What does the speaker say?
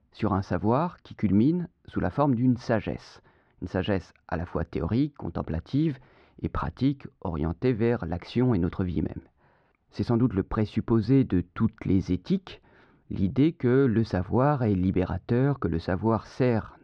sur un savoir qui culmine sous la forme d'une sagesse, une sagesse à la fois théorique, contemplative et pratique, orientée vers l'action et notre vie même. C'est sans doute le présupposé de toutes les éthiques. L'idée que le savoir est libérateur, que le savoir sert